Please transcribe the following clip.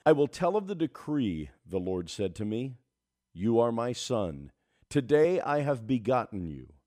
I will tell of the decree, the Lord said to me, You are my son. Today I have begotten you.